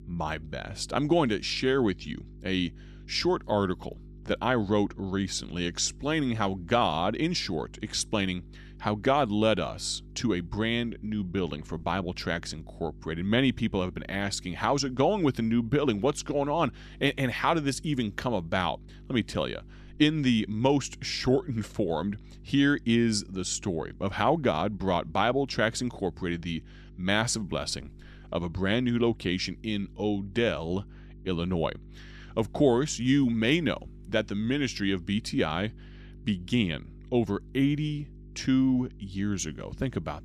my best. I'm going to share with you a short article that i wrote recently explaining how god in short explaining how god led us to a brand new building for bible tracks incorporated many people have been asking how's it going with the new building what's going on and, and how did this even come about let me tell you in the most short and formed here is the story of how god brought bible tracks incorporated the massive blessing of a brand new location in odell illinois of course you may know that the ministry of BTI began over 82 years ago. Think